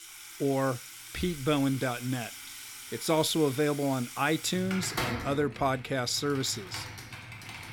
or petebowen.net. It's also available on iTunes and other podcast services.